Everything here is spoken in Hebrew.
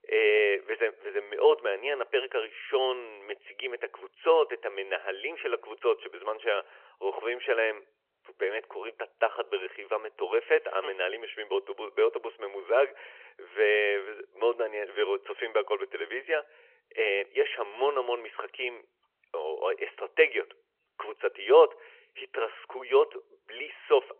וזה, וזה מאוד מעניין, הפרק הראשון מציגים את הקבוצות, את המנהלים של הקבוצות, שבזמן שהרוכבים שלהם... ובאמת קוראים את התחת ברכיבה מטורפת, המנהלים יושבים באוטובוס, באוטובוס ממוזג, ומאוד מעניין, וצופים בהכל בטלוויזיה. יש המון המון משחקים, או, או אסטרטגיות קבוצתיות, התרסקויות בלי סוף.